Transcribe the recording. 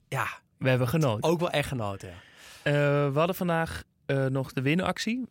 ja, we hebben genoten. Ook wel echt genoten. Ja. Uh, we hadden vandaag uh, nog de winnenactie.